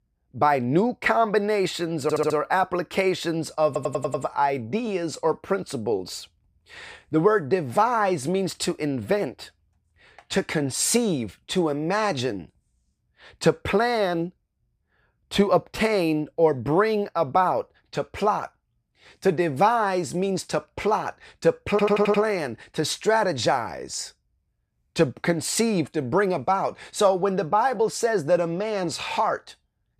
by new combinations or applications of ideas or principles. The word devise means to invent, to conceive, to imagine, to plan, to obtain or bring about, to plot. To devise means to plot, to plan, to strategize, to conceive, to bring about. So when the Bible says that a man's heart